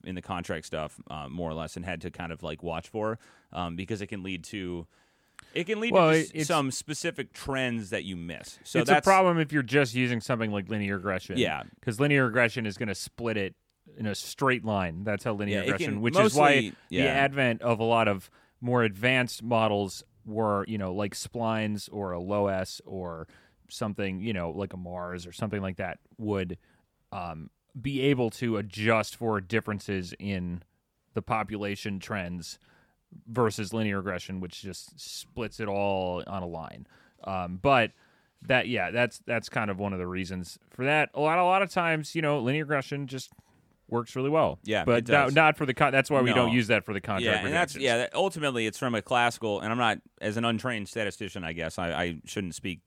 in the contract stuff uh, more or less, and had to kind of like watch for um, because it can lead to it can lead well, to it, s- some specific trends that you miss. So it's that's, a problem if you're just using something like linear regression, yeah, because linear regression is going to split it in a straight line. That's how linear regression, yeah, which mostly, is why yeah. the advent of a lot of more advanced models were you know like splines or a low S or something you know like a mars or something like that would um, be able to adjust for differences in the population trends versus linear regression which just splits it all on a line um, but that yeah that's that's kind of one of the reasons for that a lot a lot of times you know linear regression just Works really well. Yeah. But th- not for the, con- that's why no. we don't use that for the contract. Yeah, and that's, yeah. Ultimately, it's from a classical, and I'm not, as an untrained statistician, I guess, I, I shouldn't speak